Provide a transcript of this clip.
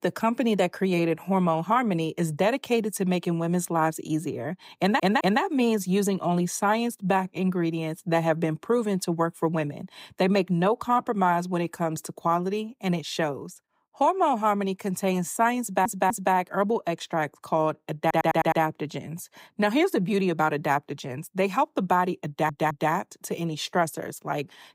the company that created Hormone Harmony, is dedicated to making women's lives easier. And that means using only science backed ingredients that have been proven to work for women. They make no compromise when it comes to quality, and it shows hormone harmony contains science-backed herbal extracts called adaptogens now here's the beauty about adaptogens they help the body adapt to any stressors like